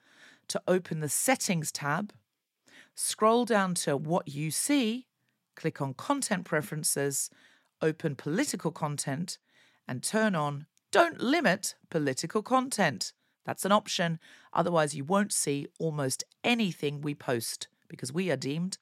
to open the settings tab, scroll down to what you see. Click on content preferences, open political content, and turn on don't limit political content. That's an option. Otherwise, you won't see almost anything we post because we are deemed